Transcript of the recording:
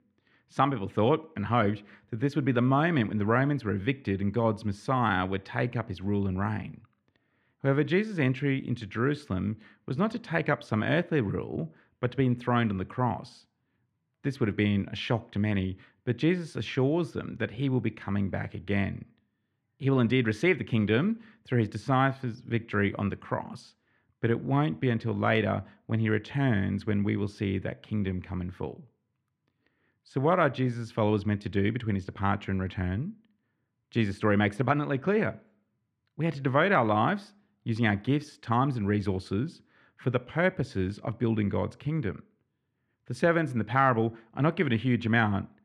some people thought and hoped that this would be the moment when the romans were evicted and god's messiah would take up his rule and reign however jesus' entry into jerusalem was not to take up some earthly rule but to be enthroned on the cross this would have been a shock to many but jesus assures them that he will be coming back again he will indeed receive the kingdom through his decisive victory on the cross but it won't be until later when he returns when we will see that kingdom come in full so, what are Jesus' followers meant to do between his departure and return? Jesus' story makes it abundantly clear. We had to devote our lives, using our gifts, times, and resources, for the purposes of building God's kingdom. The sevens in the parable are not given a huge amount,